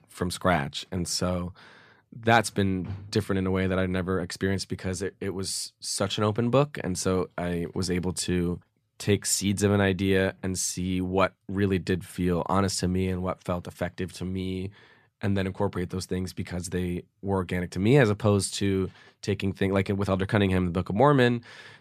from scratch. And so that's been different in a way that I'd never experienced because it, it was such an open book. And so I was able to take seeds of an idea and see what really did feel honest to me and what felt effective to me, and then incorporate those things because they were organic to me as opposed to taking things like with Elder Cunningham, the Book of Mormon,